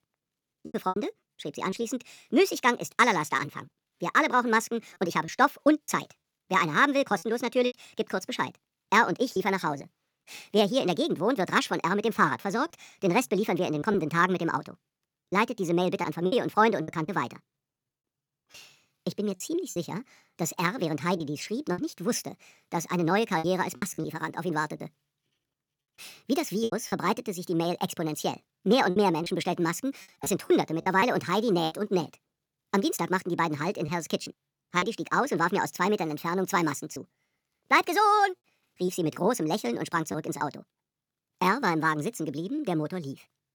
Liebe Freunde, schrieb sie anschließend: Müßiggang ist allerlaster Anfang. Wir alle brauchen Masken und ich habe Stoff und Zeit. Wer eine haben will, kostenlos natürlich, gibt kurz Bescheid und ich liefern nach hause. wer hier in der gegend wohnt wird rasch von r mit dem fahrrad versorgt. den rest beliefern wir in den kommenden tagen mit dem auto. leitet diese mail bitte an familie und freunde und bekannte weiter. ich bin mir ziemlich sicher, dass r während heidi dies schrieb noch nicht wusste, dass eine neue karriere als maskenlieferant auf ihn wartete. wie das virus verbreitete sich die mail exponentiell. Mehr und mehr Menschen bestellten Masken, es sind Hunderte mittlerweile, und Heidi näht und näht. Am Dienstag machten die beiden Halt in Hells Kitchen. Heidi stieg aus und warf mir aus zwei Metern Entfernung zwei Masken zu. Bleib gesund! rief sie mit großem Lächeln und sprang zurück ins Auto. Er war im Wagen sitzen geblieben, der Motor lief.